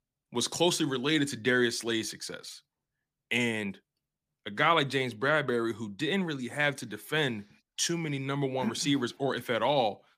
was closely related to darius Slade's success and a guy like james bradberry who didn't really have to defend too many number one receivers, or if at all,